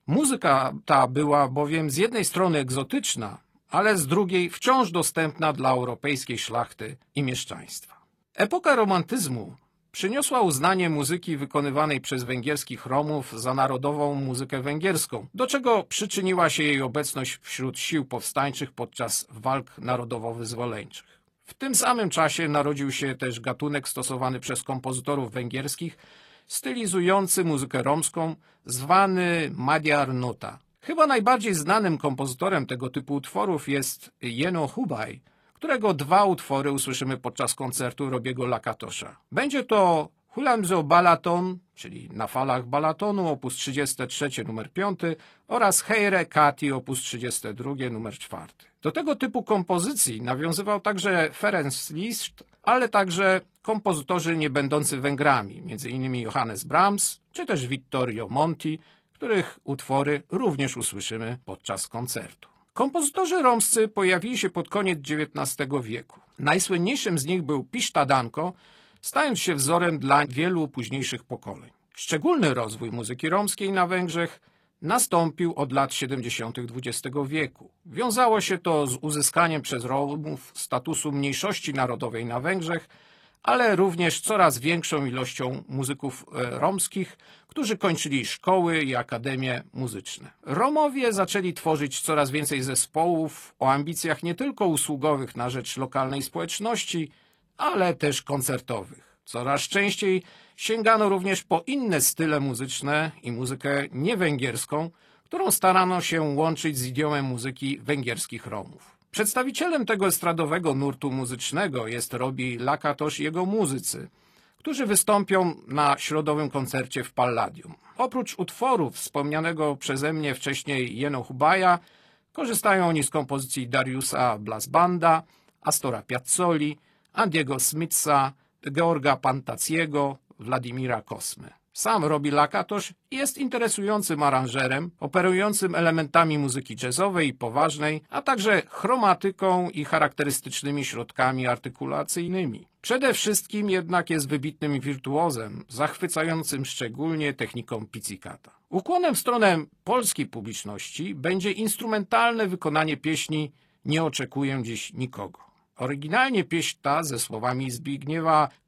Muzyka ta była bowiem z jednej strony egzotyczna. Ale z drugiej wciąż dostępna dla europejskiej szlachty i mieszczaństwa. Epoka romantyzmu przyniosła uznanie muzyki wykonywanej przez węgierskich Romów za narodową muzykę węgierską, do czego przyczyniła się jej obecność wśród sił powstańczych podczas walk narodowo-wyzwoleńczych. W tym samym czasie narodził się też gatunek stosowany przez kompozytorów węgierskich, stylizujący muzykę romską zwany Madiar Chyba najbardziej znanym kompozytorem tego typu utworów jest Jeno Hubaj, którego dwa utwory usłyszymy podczas koncertu Robiego Lakatosza. Będzie to Hulamzo Balaton, czyli na falach Balatonu op. 33, numer 5 oraz Heire Kati op. 32, numer 4. Do tego typu kompozycji nawiązywał także Ferenc Liszt, ale także kompozytorzy będący węgrami, m.in. Johannes Brahms czy też Vittorio Monti których utwory również usłyszymy podczas koncertu. Kompozytorzy romscy pojawili się pod koniec XIX wieku. Najsłynniejszym z nich był piszta stając się wzorem dla wielu późniejszych pokoleń. Szczególny rozwój muzyki romskiej na Węgrzech nastąpił od lat 70. XX wieku. Wiązało się to z uzyskaniem przez Romów statusu mniejszości narodowej na Węgrzech ale również coraz większą ilością muzyków romskich, którzy kończyli szkoły i akademie muzyczne. Romowie zaczęli tworzyć coraz więcej zespołów o ambicjach nie tylko usługowych na rzecz lokalnej społeczności, ale też koncertowych. Coraz częściej sięgano również po inne style muzyczne i muzykę niewęgierską którą starano się łączyć z idiomem muzyki węgierskich Romów. Przedstawicielem tego estradowego nurtu muzycznego jest Robi Lakatosz i jego muzycy, którzy wystąpią na środowym koncercie w Palladium. Oprócz utworów wspomnianego przeze mnie wcześniej Jeno Hubaja, korzystają oni z kompozycji Dariusa Blasbanda, Astora Piazzoli, Andiego Smitsa, Georga Pantaciego, Wladimira Kosmy. Sam robi Lakatosz i jest interesującym aranżerem, operującym elementami muzyki jazzowej i poważnej, a także chromatyką i charakterystycznymi środkami artykulacyjnymi. Przede wszystkim jednak jest wybitnym wirtuozem, zachwycającym szczególnie techniką pizzicata. Ukłonem w stronę polskiej publiczności będzie instrumentalne wykonanie pieśni Nie oczekuję dziś nikogo. Oryginalnie pieśń ta ze słowami Zbigniewa